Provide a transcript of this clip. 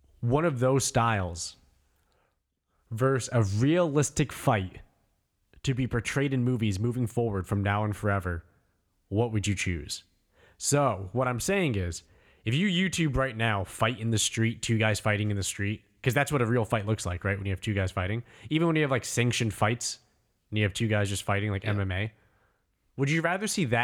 one of those styles versus a realistic fight to be portrayed in movies moving forward from now and forever, what would you choose? So what I'm saying is. If you YouTube right now, fight in the street, two guys fighting in the street, because that's what a real fight looks like, right? When you have two guys fighting, even when you have like sanctioned fights, and you have two guys just fighting, like yeah. MMA, would you rather see